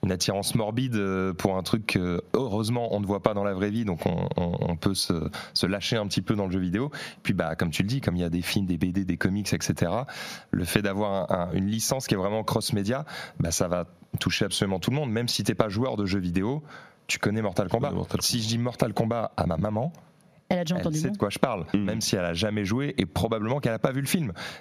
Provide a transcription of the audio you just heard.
Une attirance morbide pour un truc que, heureusement, on ne voit pas dans la vraie vie, donc on, on, on peut se, se lâcher un petit peu dans le jeu vidéo. Puis, bah comme tu le dis, comme il y a des films, des BD, des comics, etc., le fait d'avoir un, un, une licence qui est vraiment cross-média, bah, ça va toucher absolument tout le monde. Même si tu n'es pas joueur de jeux vidéo, tu connais Mortal Kombat. Oui, Mortal Kombat. Si je dis Mortal Kombat à ma maman, elle a déjà elle entendu sait le mot. de quoi je parle, mmh. même si elle a jamais joué et probablement qu'elle n'a pas vu le film.